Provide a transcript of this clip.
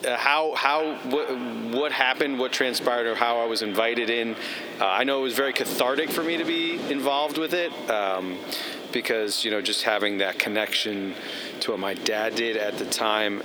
how, how what what happened what transpired or how i was invited in uh, i know it was very cathartic for me to be involved with it um, because you know, just having that connection to what my dad did at the time